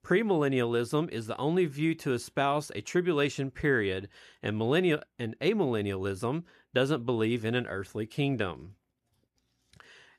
Premillennialism is the only view to espouse a tribulation period, and, millennia- and amillennialism doesn't believe in an earthly kingdom.